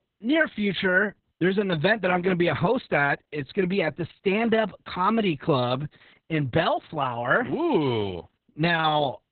near future, there's an event that I'm going to be a host at. It's going to be at the Stand Up Comedy Club in Bellflower. Ooh. Now,